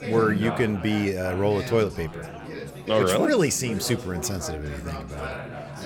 where you can be uh, roll a roll of toilet paper. Oh, which it really? really seems super insensitive if you think about it.